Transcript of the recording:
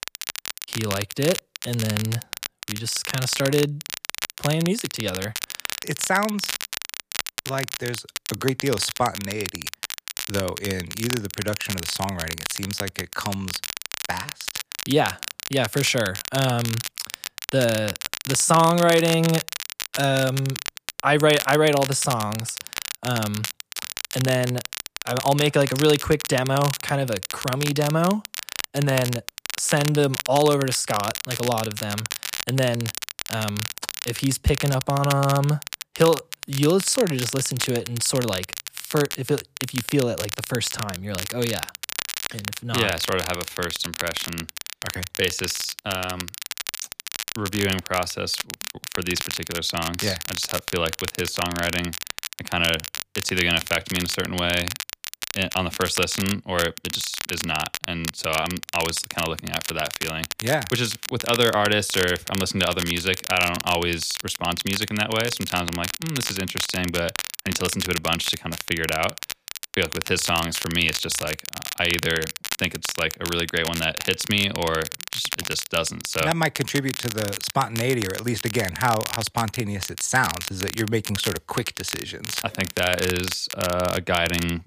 He liked it, and then we just kind of started playing music together. It sounds like there's a great deal of spontaneity, though, in either the production or the songwriting. It seems like it comes fast. Yeah, yeah, for sure. Um, the The songwriting, um, I write, I write all the songs, um, and then I'll make like a really quick demo, kind of a crummy demo, and then. Send them all over to Scott, like a lot of them, and then um, if he's picking up on them, um, he'll you'll sort of just listen to it and sort of like for, if, it, if you feel it like the first time, you're like, oh yeah, and if not, yeah, I sort of have a first impression. Okay, basis um, reviewing process for, for these particular songs. Yeah. I just have, feel like with his songwriting, I it kind of it's either gonna affect me in a certain way on the first listen or it just is not and so i'm always kind of looking out for that feeling yeah which is with other artists or if i'm listening to other music i don't always respond to music in that way sometimes i'm like hmm this is interesting but i need to listen to it a bunch to kind of figure it out I feel Like with his songs for me it's just like i either Think it's like a really great one that hits me, or just it just doesn't. So that might contribute to the spontaneity, or at least again, how how spontaneous it sounds is that you're making sort of quick decisions. I think that is uh, a guiding